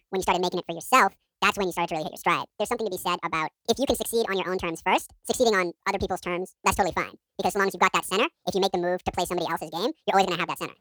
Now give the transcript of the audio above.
when you started making it for yourself, that's when you started to really hit your stride. There's something to be said about if you can succeed on your own terms first, succeeding on other people's terms, that's totally fine because as long as you've got that center if you make the move to play somebody else's game, you're always gonna have that center.